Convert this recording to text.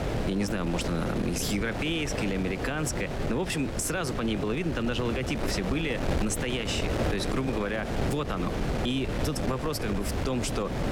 я не знаю, может она там европейская или американская. Но, в общем, сразу по ней было видно, там даже логотипы все были настоящие. То есть, грубо говоря, вот оно. И тут вопрос как бы в том, что